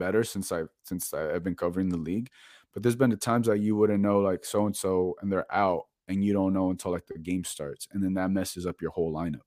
better since I since I've been covering the league. But there's been the times that you wouldn't know like so and so and they're out and you don't know until like the game starts. And then that messes up your whole